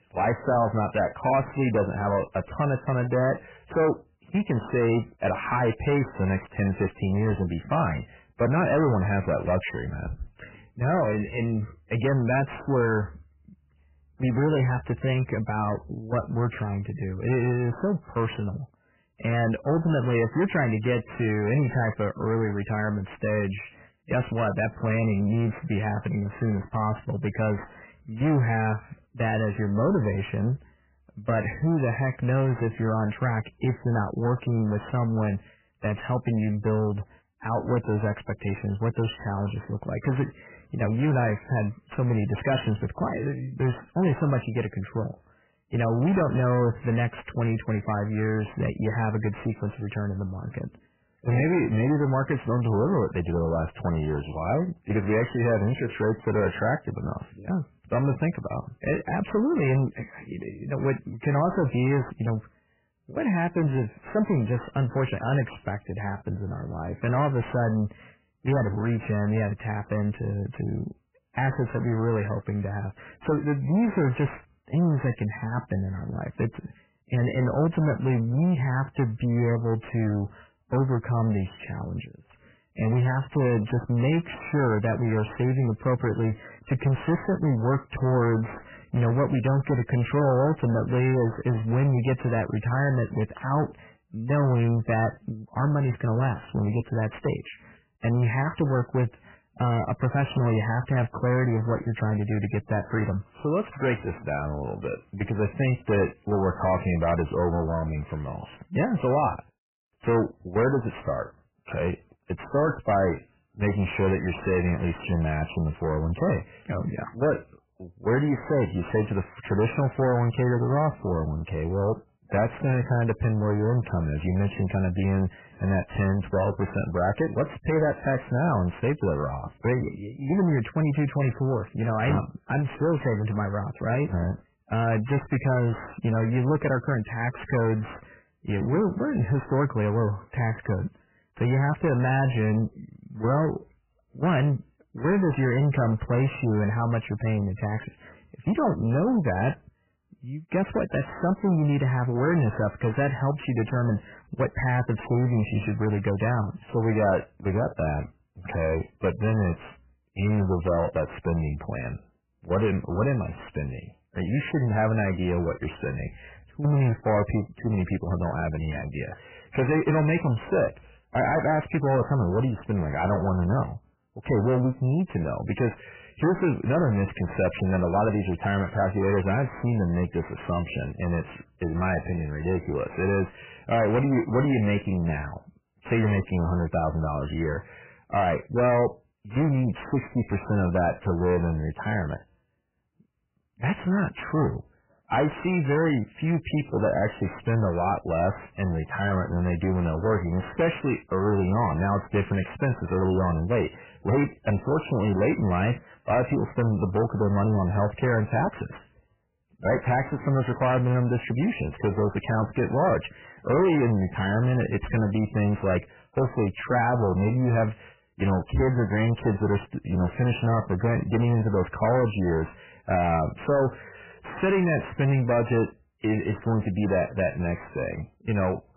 lifestyle is not that costly doesn't have a, a ton a ton of debt so he can save at a high pace for the next 10 to 15 years and be fine but not everyone has that luxury man no and, and again that's where we really have to think about what we're trying to do it, it is so personal and ultimately if you're trying to get to any type of early retirement stage guess what that planning needs to be happening as soon as possible because you have that as your motivation but who the heck knows if you're on track if you're not working with someone that's helping you build out what those expectations what those challenges look like because you know you and i have had so many discussions with clients there's only so much you get to control you know we don't know if the next 20 25 years that you have a good sequence of return in the market and, and maybe maybe the markets don't deliver what they did over the last 20 years why because we actually have interest rates that are attractive enough yeah something to think about it, absolutely and you know what can also be is you know what happens if something just unfortunately unexpected happens in our life and all of a sudden we had to reach in we had to tap into to assets that we were really hoping to have so the, these are just things that can happen in our life it's and and ultimately we have to be able to overcome these challenges and we have to just make sure that we are saving appropriately to consistently work towards you know what we don't get to control ultimately is is when we get to that retirement without knowing that our money's going to last when we get to that stage and you have to work with uh, a professional, you have to have clarity of what you're trying to do to get that freedom. So let's break this down a little bit because I think that what we're talking about is overwhelming for most. Yeah. It's a lot. So where does it start? Okay. It starts by making sure that you're saving at least your match in the 401k. Oh, yeah. What, where do you save? Do you save to the f- traditional 401k or the Roth 401k? Well, that's going to kind of depend where your income is. You mentioned kind of being in that 10, 12% bracket. Let's pay that tax now and save to the Roth. Even your 22, 24, you know, I'm, um, I'm still saving to my Roth, right? Right. Uh, just because, you know, you look at our current tax codes, you know, we're, we're in historically a low tax code. So you have to imagine, well, one, where does your income place you and how much you're paying in taxes? If you don't know that, you guess what? That's something you need to have awareness of because that helps you determine what path of savings you should really go down. So we got we got that. Okay. But then it's you need to develop that spending plan. What am what am I spending? Right. You shouldn't have an idea what you're spending. Too many far people too many people don't have any idea. Cause they it'll make them sick. I, I've asked people all the time, and what are you spending? Like, I don't want to know. Okay, well we need to know because here's another misconception that a lot of these retirement calculators and I've seen them make this assumption and it's in my opinion ridiculous. It is all right, what are you what are you making now? Say you're making $100,000 a year. All right, well, you need 60% of that to live in retirement. That's not true. I see very few people that actually spend a lot less in retirement than they do when they're working, especially early on. Now it's different expenses early on and late. Late, unfortunately, late in life, a lot of people spend the bulk of their money on healthcare and taxes. Right, taxes from those required minimum distributions because those accounts get large. Early in retirement, it's going to be things like hopefully travel. Maybe you have you know kids or grandkids that are you know finishing up or getting into those college years. Uh, so. Setting that spending budget is, is going to be that that next thing, you know.